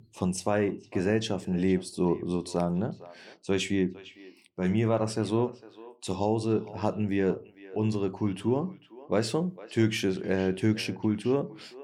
von zwei Gesellschaften lebst, so, sozusagen. Ne? Zum Beispiel, bei mir war das ja so, zu Hause hatten wir unsere Kultur, weißt du, türkische, äh, türkische Kultur,